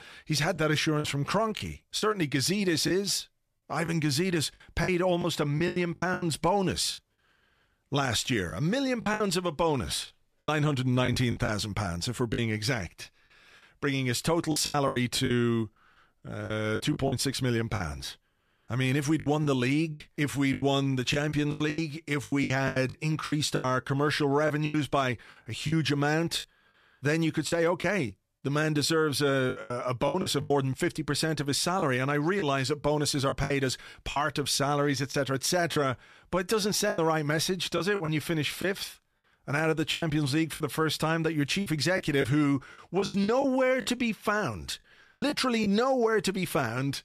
he's had that assurance from Kroenke. Certainly, Gazidis is ivan gazidis paid almost a million pounds bonus last year a million pounds of a bonus 919000 pounds if we're being exact bringing his total salary to uh, 2.6 million pounds i mean if we'd won the league if we'd won the champions league if we had increased our commercial revenues by a huge amount then you could say okay the man deserves a, a bonus of more than 50% of his salary, and i realise that bonuses are paid as part of salaries, etc., etc. but it doesn't send the right message. does it when you finish fifth and out of the champions league for the first time? that your chief executive, who was nowhere to be found, literally nowhere to be found